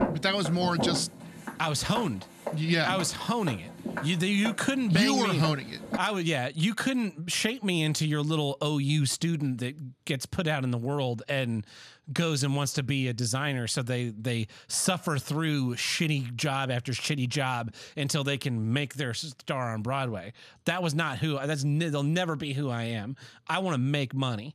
But that was more just I was honed. Yeah. I was honing it. You, you couldn't bend me. honing it. I would. Yeah, you couldn't shape me into your little OU student that gets put out in the world and goes and wants to be a designer. So they they suffer through shitty job after shitty job until they can make their star on Broadway. That was not who. I, that's they'll never be who I am. I want to make money.